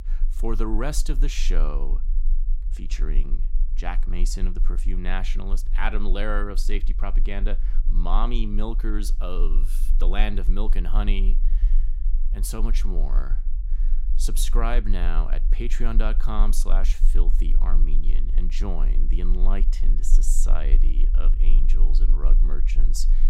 For the rest of the show featuring Jack Mason of the Perfume Nationalist, Adam Lehrer of Safety Propaganda, Mommy Milkers of the Land of Milk and Honey, and so much more. Subscribe now at patreon.com/slash filthyarmenian and join the Enlightened Society of Angels and Rug Merchants,